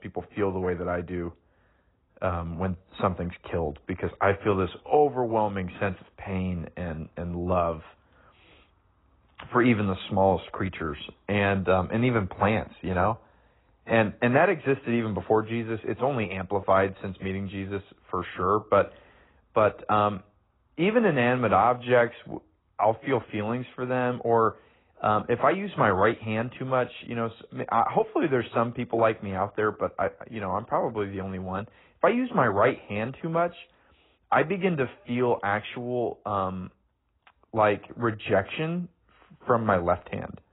people feel the way that I do um, when something's killed because I feel this overwhelming sense of pain and, and love for even the smallest creatures and, um, and even plants, you know? And, and that existed even before jesus it's only amplified since meeting jesus for sure but, but um, even inanimate objects i'll feel feelings for them or um, if i use my right hand too much you know I, hopefully there's some people like me out there but I, you know i'm probably the only one if i use my right hand too much i begin to feel actual um, like rejection from my left hand